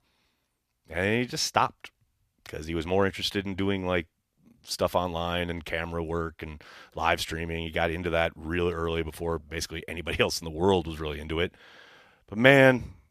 And he just stopped because he was more interested in doing like stuff online and camera work and live streaming. He got into that really early before basically anybody else in the world was really into it. But, man.